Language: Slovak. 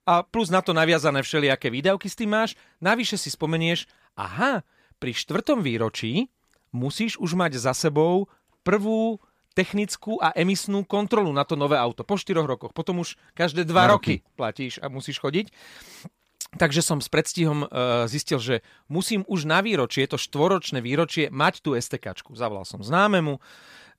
a plus na to naviazané všelijaké výdavky s tým máš, navyše si spomenieš, aha, pri štvrtom výročí musíš už mať za sebou prvú technickú a emisnú kontrolu na to nové auto po štyroch rokoch, potom už každé dva roky. roky platíš a musíš chodiť takže som s predstihom uh, zistil, že musím už na výročie to štvoročné výročie mať tú STKčku zavolal som známemu